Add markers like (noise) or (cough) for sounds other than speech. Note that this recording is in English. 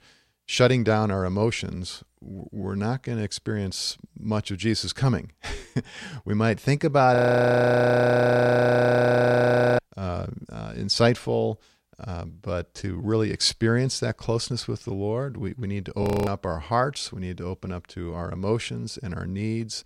shutting down our emotions, we're not going to experience much of Jesus coming. (laughs) we might think about uh, uh, insightful, uh, but to really experience that closeness with the Lord, we, we need to open up our hearts, we need to open up to our emotions and our needs,